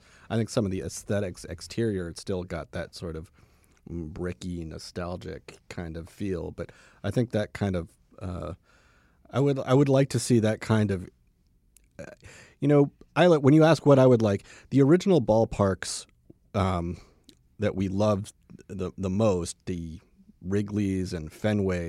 I think some of the aesthetics exterior it's still got that sort of bricky nostalgic kind of feel but I think that kind of uh, I would I would like to see that kind of uh, you know I, when you ask what I would like, the original ballparks um, that we loved the, the most, the Wrigleys and